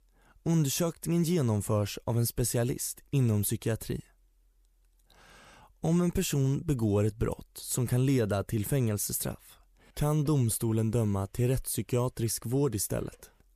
Undersökningen genomförs av en specialist inom psykiatri. Om en person begår ett brott som kan leda till fängelsestraff kan domstolen döma till rättspsykiatrisk vård istället.